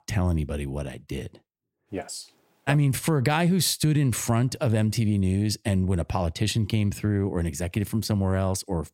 tell anybody what I did. Yes. I mean, for a guy who stood in front of MTV News and when a politician came through or an executive from somewhere else or